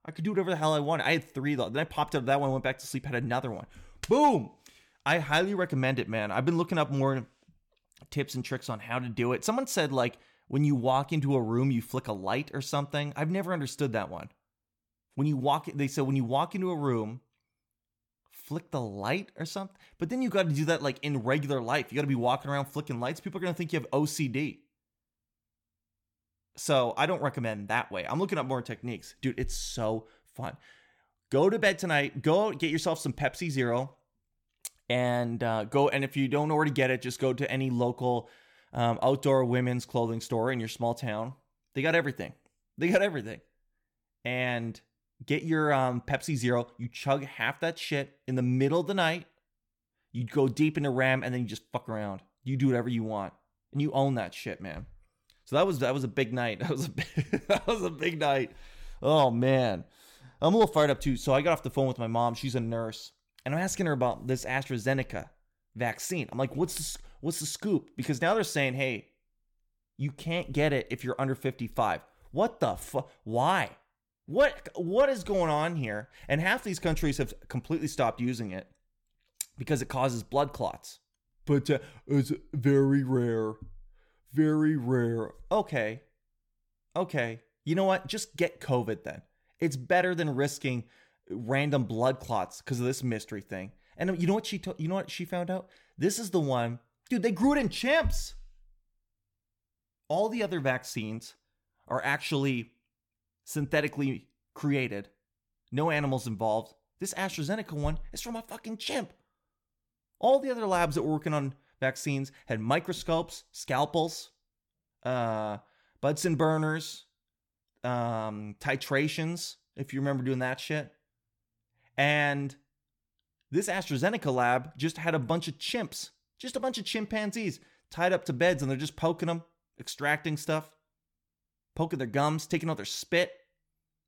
I could do whatever the hell I wanted. I had three though. Then I popped up that one, went back to sleep, had another one. Boom. I highly recommend it, man. I've been looking up more tips and tricks on how to do it. Someone said like when you walk into a room, you flick a light or something. I've never understood that one. When you walk, they said when you walk into a room, flick the light or something. But then you got to do that like in regular life. You got to be walking around flicking lights. People are going to think you have OCD so i don't recommend that way i'm looking up more techniques dude it's so fun go to bed tonight go get yourself some pepsi zero and uh, go and if you don't already get it just go to any local um, outdoor women's clothing store in your small town they got everything they got everything and get your um, pepsi zero you chug half that shit in the middle of the night you go deep into ram and then you just fuck around you do whatever you want and you own that shit man so that was that was a big night. That was a big, that was a big night. Oh man, I'm a little fired up too. So I got off the phone with my mom. She's a nurse, and I'm asking her about this AstraZeneca vaccine. I'm like, what's the, what's the scoop? Because now they're saying, hey, you can't get it if you're under 55. What the fuck? Why? What what is going on here? And half these countries have completely stopped using it because it causes blood clots, but uh, it's very rare very rare. Okay. Okay. You know what? Just get COVID then. It's better than risking random blood clots cuz of this mystery thing. And you know what she to- you know what she found out? This is the one. Dude, they grew it in chimps. All the other vaccines are actually synthetically created. No animals involved. This AstraZeneca one is from a fucking chimp. All the other labs that were working on vaccines had microscopes scalpels uh buds and burners um titrations if you remember doing that shit and this astrazeneca lab just had a bunch of chimps just a bunch of chimpanzees tied up to beds and they're just poking them extracting stuff poking their gums taking out their spit